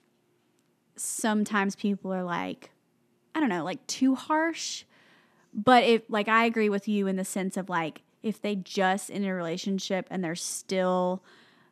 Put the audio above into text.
sometimes people are, like, I don't know, like, too harsh. But if, like, I agree with you in the sense of, like, if they just in a relationship and they're still,